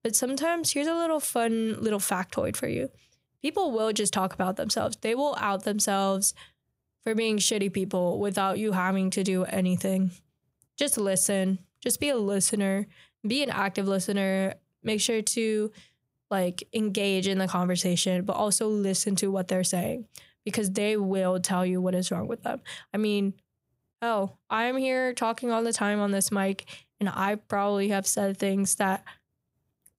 but sometimes here's a little fun little factoid for you. people will just talk about themselves. they will out themselves for being shitty people without you having to do anything. just listen. just be a listener. be an active listener. make sure to like engage in the conversation but also listen to what they're saying because they will tell you what is wrong with them i mean oh i'm here talking all the time on this mic and i probably have said things that